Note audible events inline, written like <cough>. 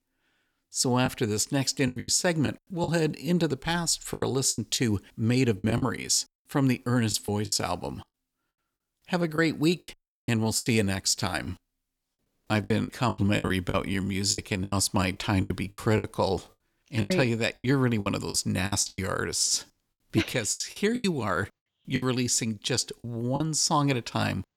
so after this next interview segment we'll head into the past for a listen to made of memories from the earnest voice album have a great week and we'll see you next time. I've been complimentary about your music and now it's my time to be critical and great. tell you that you're really one of those nasty artists because <laughs> here you are, you're releasing just one song at a time